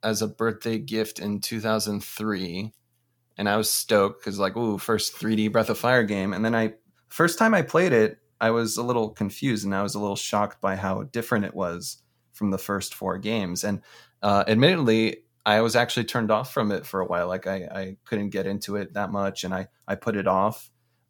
as a birthday gift in 2003, and I was stoked because like, ooh, first 3D Breath of Fire game. And then I first time I played it, I was a little confused and I was a little shocked by how different it was from the first four games. And uh, admittedly, I was actually turned off from it for a while. Like, I I couldn't get into it that much, and I I put it off.